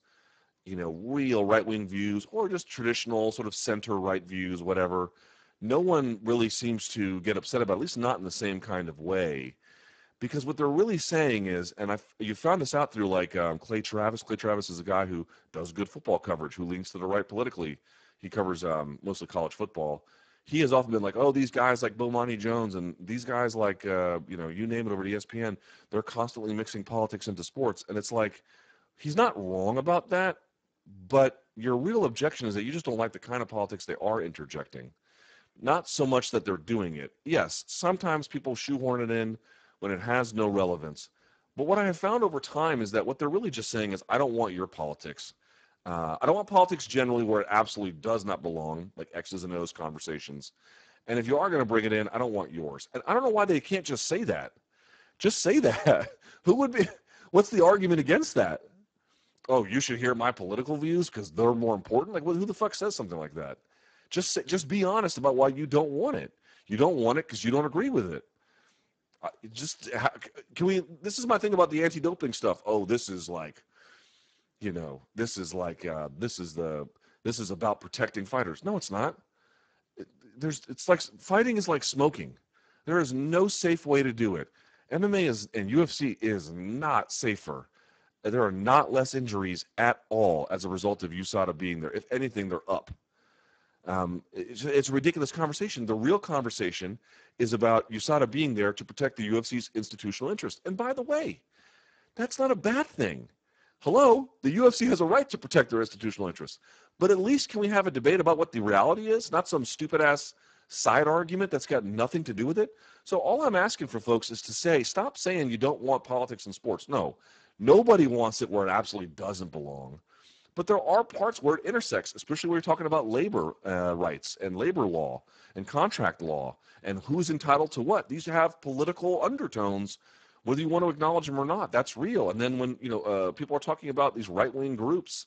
you know real right-wing views or just traditional sort of center right views whatever no one really seems to get upset about it, at least not in the same kind of way because what they're really saying is, and I, you found this out through like um, Clay Travis. Clay Travis is a guy who does good football coverage, who leans to the right politically. He covers um, mostly college football. He has often been like, "Oh, these guys like Bo Jones, and these guys like uh, you know, you name it over at ESPN." They're constantly mixing politics into sports, and it's like he's not wrong about that. But your real objection is that you just don't like the kind of politics they are interjecting. Not so much that they're doing it. Yes, sometimes people shoehorn it in. When it has no relevance, but what I have found over time is that what they're really just saying is, I don't want your politics. Uh, I don't want politics generally where it absolutely does not belong, like X's and O's conversations. And if you are going to bring it in, I don't want yours. And I don't know why they can't just say that. Just say that. who would be? What's the argument against that? Oh, you should hear my political views because they're more important. Like, who the fuck says something like that? Just, say, just be honest about why you don't want it. You don't want it because you don't agree with it. I, just can we? This is my thing about the anti-doping stuff. Oh, this is like, you know, this is like, uh, this is the, this is about protecting fighters. No, it's not. It, there's, it's like fighting is like smoking. There is no safe way to do it. MMA is and UFC is not safer. There are not less injuries at all as a result of USADA being there. If anything, they're up. Um, it's a ridiculous conversation. The real conversation is about Usada being there to protect the UFC's institutional interest, and by the way, that's not a bad thing. Hello, the UFC has a right to protect their institutional interests. But at least can we have a debate about what the reality is, not some stupid-ass side argument that's got nothing to do with it? So all I'm asking for, folks, is to say, stop saying you don't want politics in sports. No, nobody wants it where it absolutely doesn't belong. But there are parts where it intersects, especially when you're talking about labor uh, rights and labor law and contract law and who's entitled to what. These have political undertones, whether you want to acknowledge them or not. That's real. And then when you know uh, people are talking about these right-wing groups